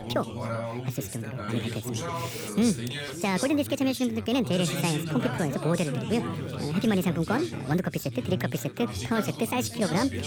할수 있을 정도로 많이 발표했습니다. 음. 자 골든디스크에 참여하주시는 분들께는 JLS사이언스 폼피프로에서 보호대를 드리고요. 해피머니 상품권, 원두커피 세트, 드립커피 세트, 타월 세트, 쌀 10kg,